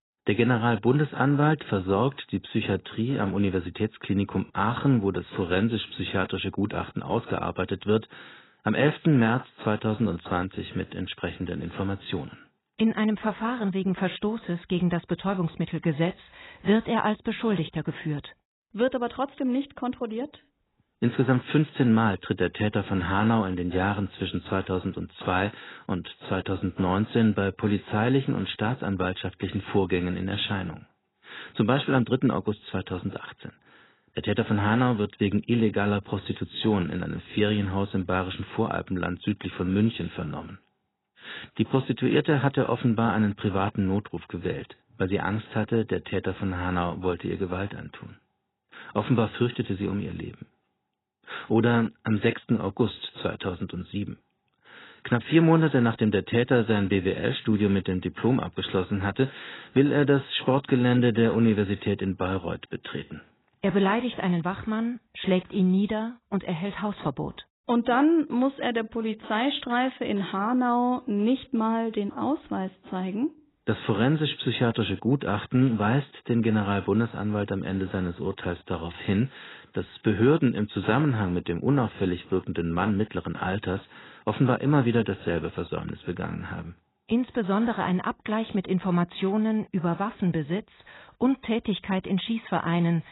Der Generalbundesanwalt versorgt die Psychiatrie am Universitätsklinikum Aachen, wo das forensisch-psychiatrische Gutachten ausgearbeitet wird, am 11. März 2020 mit entsprechenden Informationen. In einem Verfahren wegen Verstoßes gegen das Betäubungsmittelgesetz wird er als Beschuldigter geführt, wird aber trotzdem nicht kontrolliert. Insgesamt 15 Mal tritt der Täter von Hanau in den Jahren zwischen 2002 und 2019 bei polizeilichen und staatsanwaltschaftlichen Vorgängen in Erscheinung. Zum Beispiel am 3. August 2018. Der Täter von Hanau wird wegen illegaler Prostitution in einem Ferienhaus im bayerischen Voralpenland südlich von München vernommen. Die Prostituierte hatte offenbar einen privaten Notruf gewählt, weil sie Angst hatte, der Täter von Hanau wollte ihr Gewalt antun. Offenbar fürchtete sie um ihr Leben. Oder am 6. August 2007. Knapp vier Monate nachdem der Täter sein BWL-Studium mit dem Diplom abgeschlossen hatte, will er das Sportgelände der Universität in Bayreuth betreten. Er beleidigt einen Wachmann, schlägt ihn nieder und erhält Hausverbot. Und dann muss er der Polizeistreife in Hanau nicht mal den Ausweis zeigen. Das forensisch psychiatrische Gutachten weist den Generalbundesanwalt am Ende seines Urteils darauf hin, dass Behörden im Zusammenhang mit dem unauffällig wirkenden Mann mittleren Alters offenbar immer wieder dasselbe Versäumnis begangen haben. Insbesondere ein Abgleich mit Informationen über Waffenbesitz und Tätigkeit in Schießvereinen